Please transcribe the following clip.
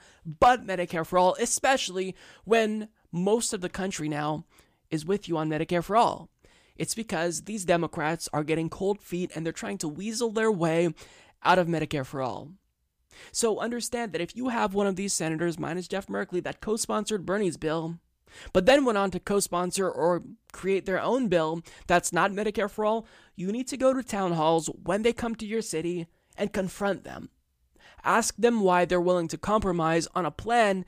but Medicare for All, especially when most of the country now is with you on Medicare for All? It's because these Democrats are getting cold feet and they're trying to weasel their way out of Medicare for All. So understand that if you have one of these senators, mine is Jeff Merkley, that co sponsored Bernie's bill, but then went on to co sponsor or create their own bill that's not Medicare for all. You need to go to town halls when they come to your city and confront them. Ask them why they're willing to compromise on a plan